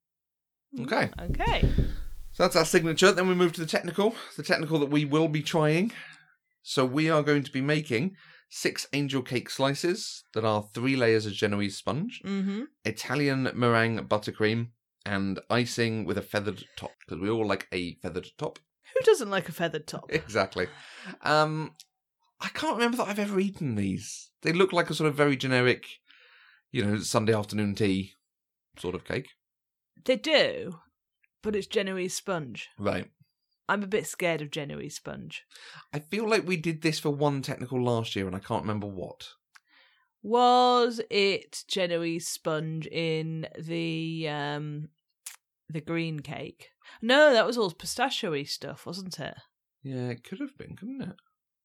okay okay so that's our signature. Then we move to the technical, the technical that we will be trying. So we are going to be making six angel cake slices that are three layers of Genoese sponge, mm-hmm. Italian meringue buttercream, and icing with a feathered top, because we all like a feathered top. Who doesn't like a feathered top? exactly. Um, I can't remember that I've ever eaten these. They look like a sort of very generic, you know, Sunday afternoon tea sort of cake. They do but it's genoese sponge right i'm a bit scared of genoese sponge i feel like we did this for one technical last year and i can't remember what was it genoese sponge in the um the green cake no that was all pistachio stuff wasn't it yeah it could have been couldn't it